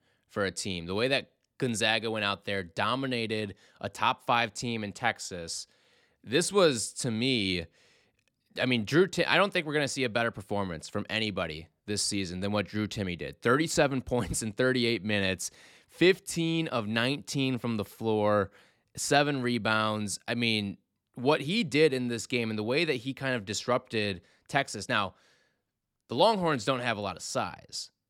for a team. The way that. Gonzaga went out there, dominated a top five team in Texas. This was to me, I mean, Drew, Tim- I don't think we're going to see a better performance from anybody this season than what Drew Timmy did. 37 points in 38 minutes, 15 of 19 from the floor, seven rebounds. I mean, what he did in this game and the way that he kind of disrupted Texas. Now, the Longhorns don't have a lot of size.